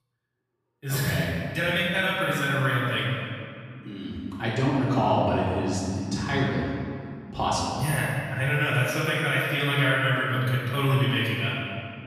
Is okay. That, did I make that up or is that a real thing? Mm, I don't recall, but it is entirely possible. Yeah, I don't know. That's something that I feel like I remember but could totally be making up.